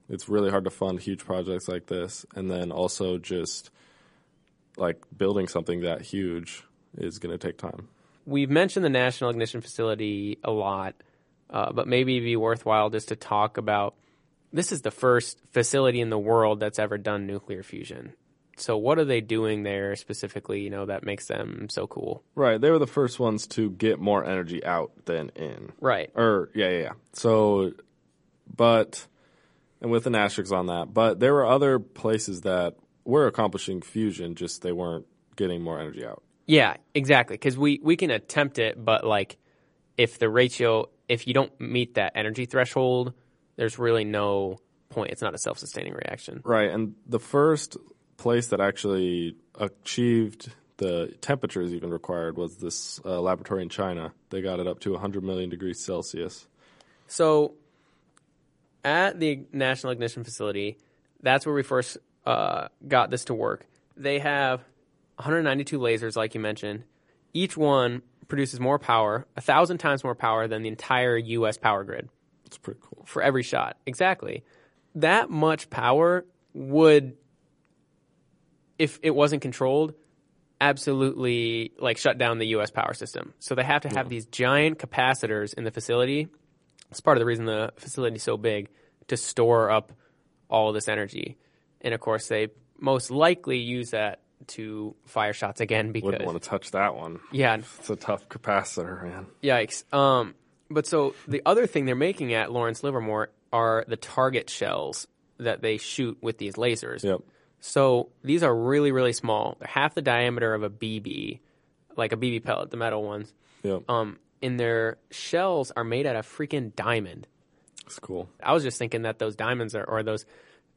it's really hard to fund huge projects like this and then also just like building something that huge is going to take time. we've mentioned the national ignition facility a lot uh, but maybe it'd be worthwhile just to talk about this is the first facility in the world that's ever done nuclear fusion so what are they doing there specifically you know that makes them so cool right they were the first ones to get more energy out than in right or yeah yeah, yeah. so but and with an asterisk on that but there were other places that were accomplishing fusion just they weren't getting more energy out yeah exactly because we, we can attempt it but like if the ratio if you don't meet that energy threshold there's really no point it's not a self-sustaining reaction right and the first place that actually achieved the temperatures even required was this uh, laboratory in china they got it up to 100 million degrees celsius so at the national ignition facility that's where we first uh, got this to work they have 192 lasers like you mentioned each one produces more power a thousand times more power than the entire u.s power grid it's pretty cool for every shot exactly that much power would if it wasn't controlled absolutely like shut down the u.s power system so they have to yeah. have these giant capacitors in the facility it's part of the reason the facility's so big, to store up all this energy, and of course they most likely use that to fire shots again. Because wouldn't want to touch that one. Yeah, it's a tough capacitor, man. Yikes! Um, but so the other thing they're making at Lawrence Livermore are the target shells that they shoot with these lasers. Yep. So these are really, really small. They're half the diameter of a BB, like a BB pellet, the metal ones. Yep. Um. And their shells are made out of freaking diamond. That's cool. I was just thinking that those diamonds are, or those